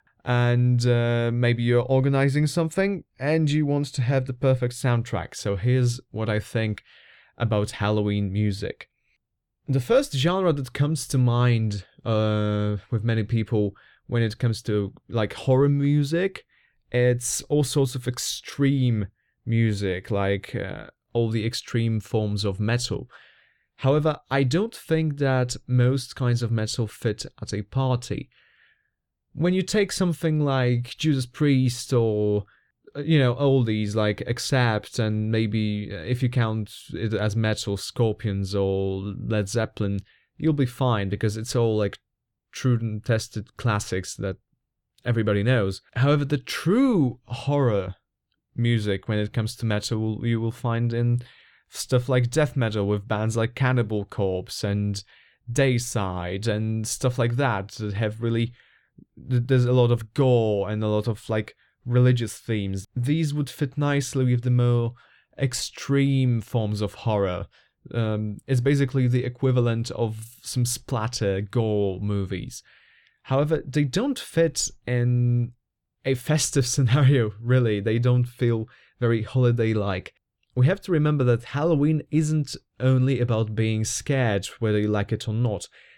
and uh, maybe you're organizing something and you want to have the perfect soundtrack so here's what i think about halloween music the first genre that comes to mind uh, with many people when it comes to like horror music it's all sorts of extreme music like uh, all the extreme forms of metal however i don't think that most kinds of metal fit at a party when you take something like Judas Priest or, you know, all these, like, Accept and maybe if you count it as metal, Scorpions or Led Zeppelin, you'll be fine, because it's all, like, true and tested classics that everybody knows. However, the true horror music, when it comes to metal, you will find in stuff like death metal, with bands like Cannibal Corpse and Dayside and stuff like that that have really. There's a lot of gore and a lot of like religious themes. These would fit nicely with the more extreme forms of horror. Um, it's basically the equivalent of some splatter gore movies. However, they don't fit in a festive scenario, really. They don't feel very holiday like. We have to remember that Halloween isn't. Only about being scared, whether you like it or not.